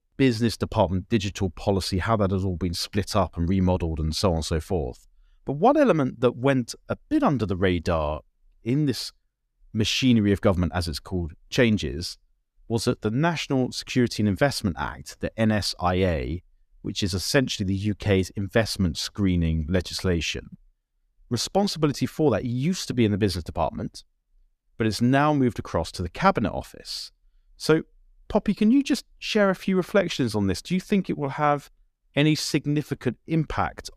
business department digital policy, how that has all been split up and remodeled and so on and so forth. But one element that went a bit under the radar in this machinery of government, as it's called, changes was that the National Security and Investment Act, the NSIA, which is essentially the UK's investment screening legislation responsibility for that used to be in the business department but it's now moved across to the cabinet office so poppy can you just share a few reflections on this do you think it will have any significant impact